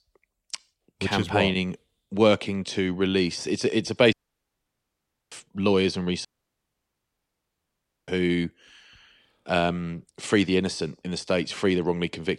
campaigning, is working to release. It's, a, it's a basically lawyers and researchers who um, free the innocent in the States, free the wrongly